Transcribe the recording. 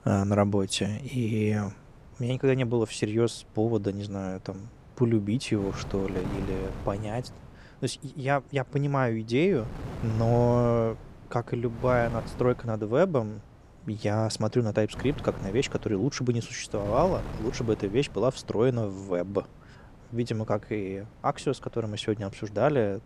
на работе, и у меня никогда не было всерьез повода, не знаю, там, полюбить его, что ли, или понять. То есть я, я понимаю идею, но, как и любая надстройка над вебом, я смотрю на TypeScript как на вещь, которая лучше бы не существовала. Лучше бы эта вещь была встроена в веб. Видимо, как и Axios, который мы сегодня обсуждали,